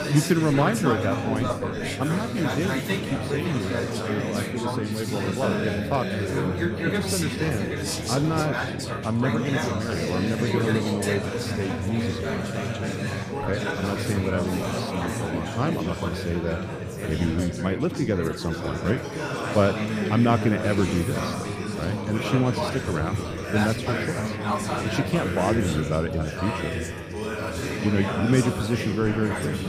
you can remind her at that point i'm happy to date and keep saying you and i you know i feel the same way blah blah blah like you have the talk sort of thing but just understand i'm not i'm never going to get married or i'm never going to live in the way that the state views as a marriage okay i'm not saying that i won't see you for a long time i'm not going to say that maybe we might live together at some point right but I'm not going to ever do this thing. Right. And if she wants to stick around, then that's her choice. But she can't bother you about it in the future. You know, you made your position very, very clear.